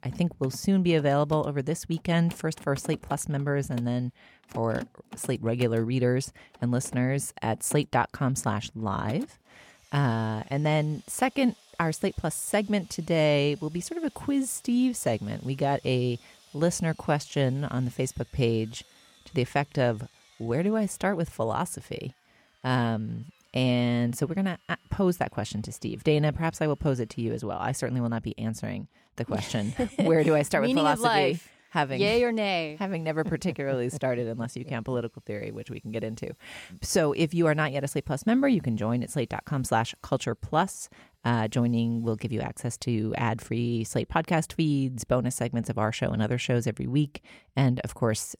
I think, will soon be available over this weekend, first for Slate Plus members and then for Slate regular readers and listeners at slate.com slash live. Uh, and then, second, our Slate Plus segment today will be sort of a Quiz Steve segment. We got a listener question on the Facebook page to the effect of. Where do I start with philosophy? Um, and so we're going to pose that question to Steve. Dana, perhaps I will pose it to you as well. I certainly will not be answering the question where do I start with philosophy? Of life. Having, Yay or nay. Having never particularly started unless you can yeah. political theory, which we can get into. So if you are not yet a Slate Plus member, you can join at slate.com slash culture plus. Uh, joining will give you access to ad free Slate podcast feeds, bonus segments of our show and other shows every week. And of course,